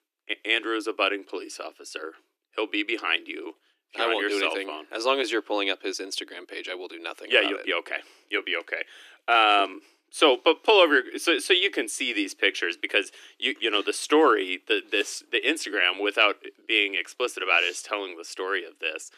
a- andrew is a budding police officer he'll be behind you you're i on won't your do cell anything phone. as long as you're pulling up his instagram page i will do nothing yeah you'll it. be okay you'll be okay um so but pull over so so you can see these pictures because you you know the story the this the instagram without being explicit about it is telling the story of this